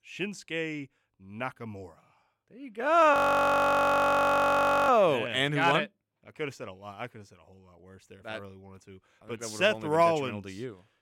Shinsuke Nakamura. There you go. Yeah, and you who won? It. I could have said a lot. I could have said a whole lot worse there if that, I really wanted to. But Seth, Seth Rollins you.